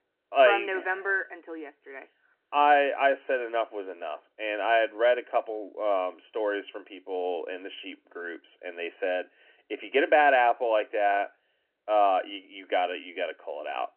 From like, November until yesterday. I, I said enough was enough and i had read a couple um, stories from people in the sheep groups and they said if you get a bad apple like that uh, you, you gotta you gotta call it out